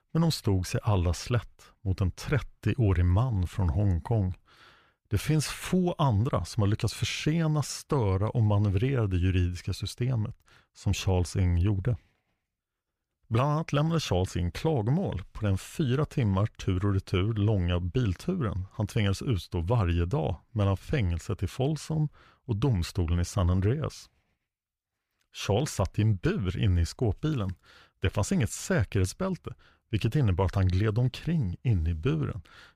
men de stod sig alla slätt mot en 30-årig man från Hongkong det finns få andra som har lyckats försena, störa och manövrera det juridiska systemet som Charles Ing gjorde. Bland annat lämnade Charles Ing klagomål på den fyra timmar tur och retur långa bilturen han tvingades utstå varje dag mellan fängelset i Folsom och domstolen i San Andreas. Charles satt i en bur inne i skåpbilen. Det fanns inget säkerhetsbälte vilket innebar att han gled omkring in i buren.